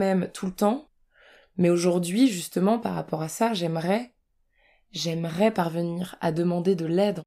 tout le temps. Mais aujourd'hui, justement, par rapport à ça, j'aimerais. J'aimerais parvenir à demander de l'aide,